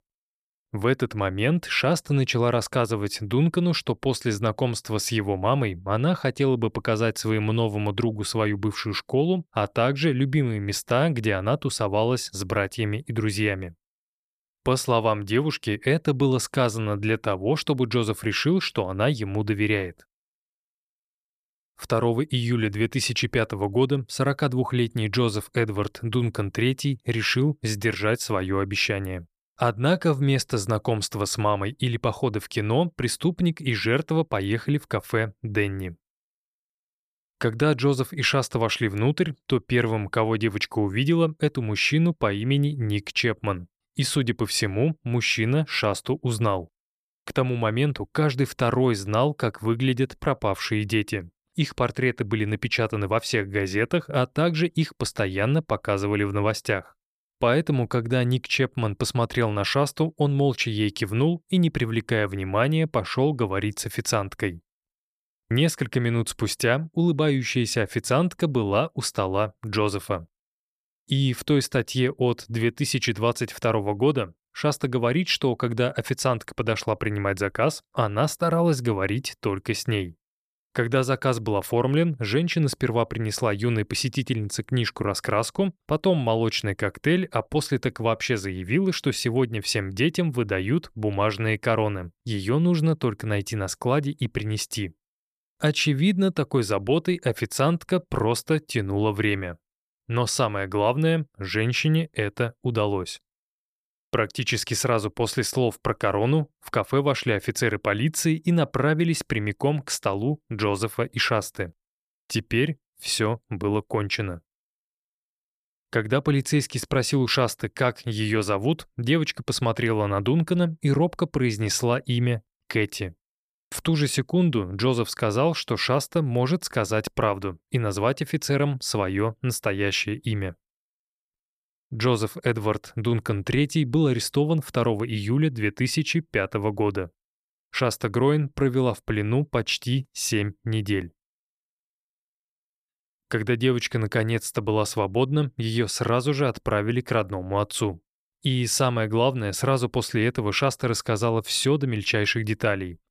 В этот момент Шаста начала рассказывать Дункану, что после знакомства с его мамой, она хотела бы показать своему новому другу свою бывшую школу, а также любимые места, где она тусовалась с братьями и друзьями. По словам девушки, это было сказано для того, чтобы Джозеф решил, что она ему доверяет. 2 июля 2005 года 42-летний Джозеф Эдвард Дункан III решил сдержать свое обещание. Однако вместо знакомства с мамой или похода в кино, преступник и жертва поехали в кафе Денни. Когда Джозеф и Шаста вошли внутрь, то первым, кого девочка увидела, эту мужчину по имени Ник Чепман. И, судя по всему, мужчина Шасту узнал. К тому моменту каждый второй знал, как выглядят пропавшие дети. Их портреты были напечатаны во всех газетах, а также их постоянно показывали в новостях. Поэтому, когда Ник Чепман посмотрел на Шасту, он молча ей кивнул и, не привлекая внимания, пошел говорить с официанткой. Несколько минут спустя улыбающаяся официантка была у стола Джозефа. И в той статье от 2022 года Шаста говорит, что когда официантка подошла принимать заказ, она старалась говорить только с ней. Когда заказ был оформлен, женщина сперва принесла юной посетительнице книжку-раскраску, потом молочный коктейль, а после так вообще заявила, что сегодня всем детям выдают бумажные короны. Ее нужно только найти на складе и принести. Очевидно, такой заботой официантка просто тянула время. Но самое главное, женщине это удалось. Практически сразу после слов про корону в кафе вошли офицеры полиции и направились прямиком к столу Джозефа и Шасты. Теперь все было кончено. Когда полицейский спросил у Шасты, как ее зовут, девочка посмотрела на Дункана и робко произнесла имя Кэти. В ту же секунду Джозеф сказал, что Шаста может сказать правду и назвать офицером свое настоящее имя. Джозеф Эдвард Дункан III был арестован 2 июля 2005 года. Шаста Гроин провела в плену почти 7 недель. Когда девочка наконец-то была свободна, ее сразу же отправили к родному отцу. И самое главное, сразу после этого Шаста рассказала все до мельчайших деталей,